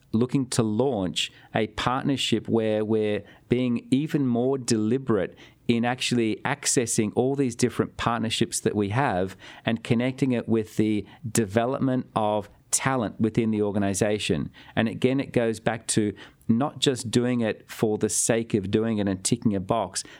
looking to launch a partnership where we're being even more deliberate in actually accessing all these different partnerships that we have and connecting it with the development of talent within the organization. And again, it goes back to. Not just doing it for the sake of doing it and ticking a box,